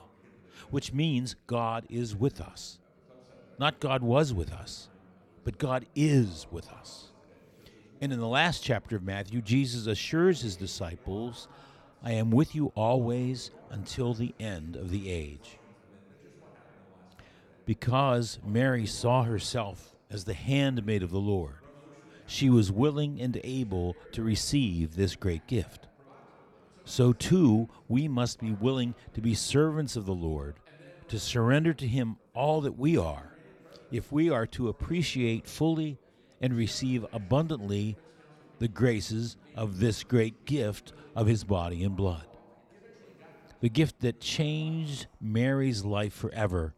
which means God is with us. Not God was with us, but God is with us. And in the last chapter of Matthew, Jesus assures his disciples, I am with you always until the end of the age. Because Mary saw herself as the handmaid of the Lord, she was willing and able to receive this great gift. So, too, we must be willing to be servants of the Lord, to surrender to Him all that we are, if we are to appreciate fully. And receive abundantly the graces of this great gift of his body and blood. The gift that changed Mary's life forever